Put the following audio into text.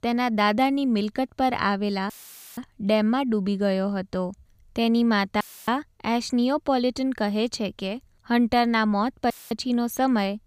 તેના દાદાની મિલકત પર આવેલા ડેમમાં ડૂબી ગયો હતો તેની માતા નિયોપોલિટન કહે છે કે હન્ટરના મોત પછીનો સમય